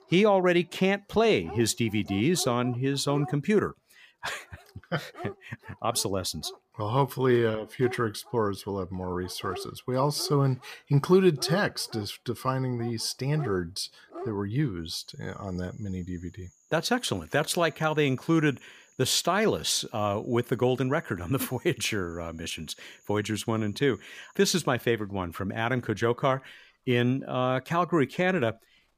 he already can't play his DVDs on his own computer. Obsolescence. Well, hopefully uh, future explorers will have more resources. We also in- included text as defining the standards. That were used on that mini DVD. That's excellent. That's like how they included the stylus uh, with the golden record on the Voyager uh, missions, Voyagers One and Two. This is my favorite one from Adam Kojokar in uh, Calgary, Canada.